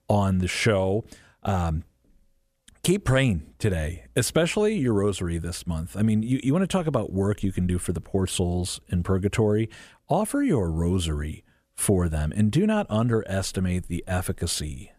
on the show um, keep praying today especially your rosary this month i mean you, you want to talk about work you can do for the poor souls in purgatory offer your rosary for them and do not underestimate the efficacy